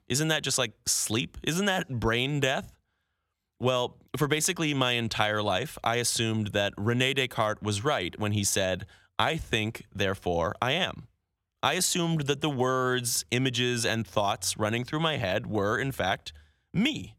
Isn't that just like sleep? Isn't that brain death? Well, for basically my entire life, I assumed that Rene Descartes was right when he said, I think, therefore, I am. I assumed that the words, images, and thoughts running through my head were, in fact, me.